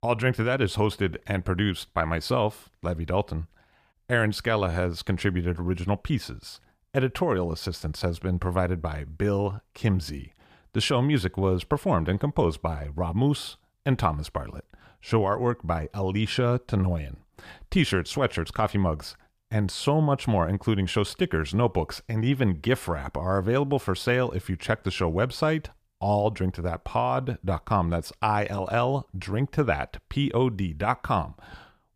All Drink to That is hosted and produced by myself, Levy Dalton. Aaron Scala has contributed original pieces. Editorial assistance has been provided by Bill Kimsey. The show music was performed and composed by Rob Moose and Thomas Bartlett. Show artwork by Alicia Tenoyan. T-shirts, sweatshirts, coffee mugs, and so much more, including show stickers, notebooks, and even gift wrap are available for sale if you check the show website, alldrinktothatpod.com. That's I-L-L, drinktothat, to dot